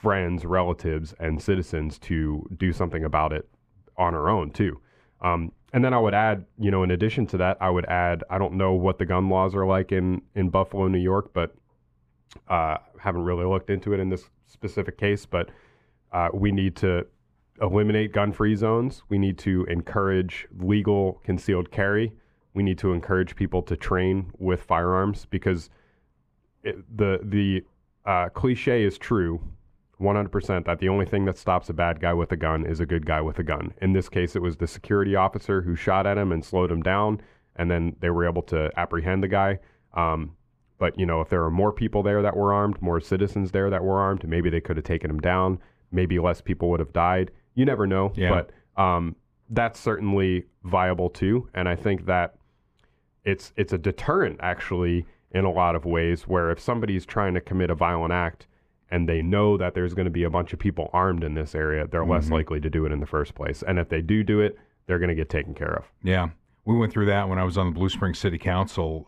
relatives, and citizens to do something about it on our own too. Um, and then I would add, you know, in addition to that, I would add, I don't know what the gun laws are like in, in Buffalo, New York, but uh, haven't really looked into it in this specific case. But uh, we need to eliminate gun free zones. We need to encourage legal concealed carry we need to encourage people to train with firearms because it, the, the, uh, cliche is true. 100% that the only thing that stops a bad guy with a gun is a good guy with a gun. In this case, it was the security officer who shot at him and slowed him down. And then they were able to apprehend the guy. Um, but you know, if there are more people there that were armed, more citizens there that were armed, maybe they could have taken him down. Maybe less people would have died. You never know. Yeah. But, um, that's certainly viable too. And I think that, it's, it's a deterrent, actually, in a lot of ways, where if somebody's trying to commit a violent act and they know that there's going to be a bunch of people armed in this area, they're mm-hmm. less likely to do it in the first place. And if they do do it, they're going to get taken care of. Yeah. We went through that when I was on the Blue Springs City Council.